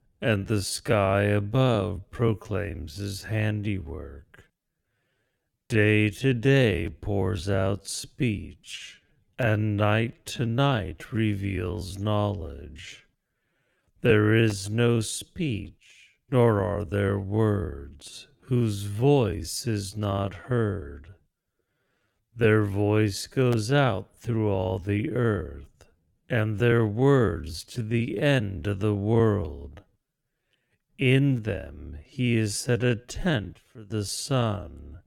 and the sky above proclaims his handiwork day to day pours out speech and night to night reveals knowledge there is no speech, nor are there words, whose voice is not heard. Their voice goes out through all the earth, and their words to the end of the world. In them he is set a tent for the sun,